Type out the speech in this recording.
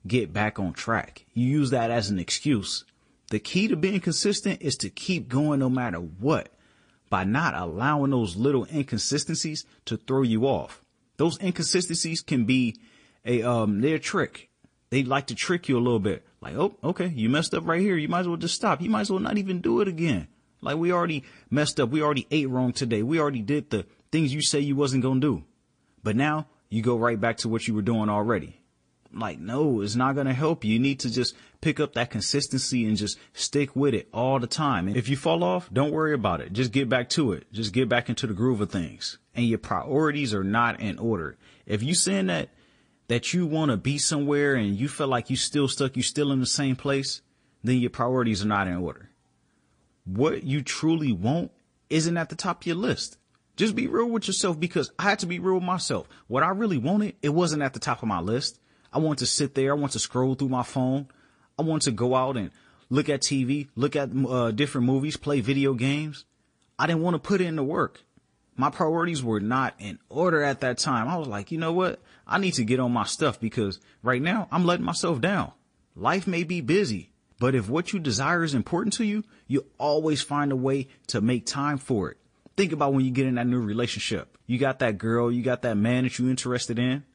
get back on track you use that as an excuse the key to being consistent is to keep going no matter what by not allowing those little inconsistencies to throw you off those inconsistencies can be a um, their trick they like to trick you a little bit like oh okay you messed up right here you might as well just stop you might as well not even do it again like we already messed up we already ate wrong today we already did the things you say you wasn't going to do but now you go right back to what you were doing already like no it's not going to help you need to just pick up that consistency and just stick with it all the time and if you fall off don't worry about it just get back to it just get back into the groove of things and your priorities are not in order if you're saying that that you want to be somewhere and you feel like you're still stuck you're still in the same place then your priorities are not in order what you truly want isn't at the top of your list just be real with yourself because i had to be real with myself what i really wanted it wasn't at the top of my list I want to sit there. I want to scroll through my phone. I want to go out and look at TV, look at uh, different movies, play video games. I didn't want to put in the work. My priorities were not in order at that time. I was like, you know what? I need to get on my stuff because right now I'm letting myself down. Life may be busy, but if what you desire is important to you, you always find a way to make time for it. Think about when you get in that new relationship. You got that girl, you got that man that you're interested in.